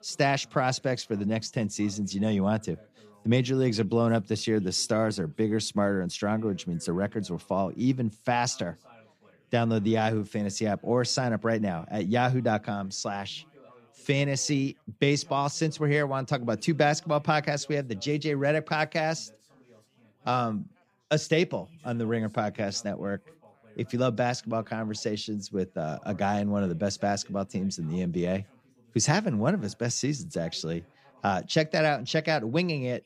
stash prospects for the next 10 seasons. You know you want to. The major leagues are blown up this year. The stars are bigger, smarter, and stronger, which means the records will fall even faster. Download the Yahoo Fantasy app or sign up right now at Yahoo.com slash fantasy baseball. Since we're here, I want to talk about two basketball podcasts. We have the JJ Reddick podcast. Um, a staple on the Ringer Podcast Network. If you love basketball conversations with uh, a guy in one of the best basketball teams in the NBA, who's having one of his best seasons, actually, uh, check that out and check out Winging It.